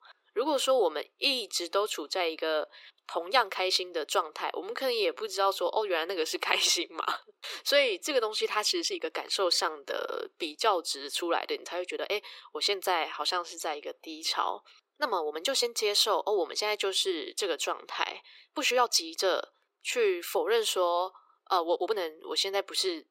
如果说我们一直都处在一个同样开心的状态，我们可能也不知道说哦，原来那个是开心嘛。所以这个东西它其实是一个感受上的比较值出来的，你才会觉得诶，我现在好像是在一个低潮。那么我们就先接受哦，我们现在就是这个状态，不需要急着去否认说呃，我我不能，我现在不是